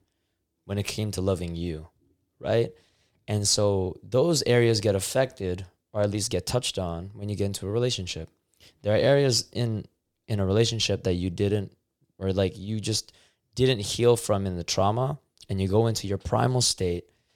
when it came to loving you, right? And so those areas get affected or at least get touched on when you get into a relationship. There are areas in, in a relationship that you didn't, or like you just didn't heal from in the trauma, and you go into your primal state